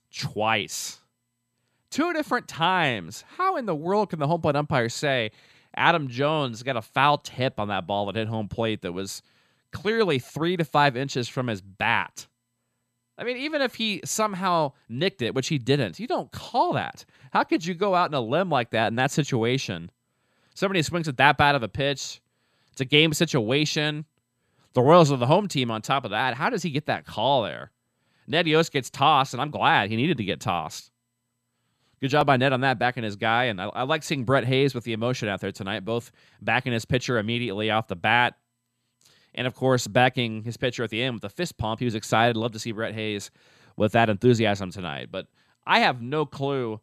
twice, two different times. How in the world can the home plate umpire say Adam Jones got a foul tip on that ball that hit home plate that was. Clearly three to five inches from his bat. I mean, even if he somehow nicked it, which he didn't, you don't call that. How could you go out in a limb like that in that situation? Somebody swings at that bat of a pitch. It's a game situation. The Royals are the home team on top of that. How does he get that call there? Ned Yost gets tossed, and I'm glad he needed to get tossed. Good job by Ned on that, backing his guy. And I, I like seeing Brett Hayes with the emotion out there tonight, both backing his pitcher immediately off the bat. And of course, backing his pitcher at the end with a fist pump, he was excited. Love to see Brett Hayes with that enthusiasm tonight. But I have no clue.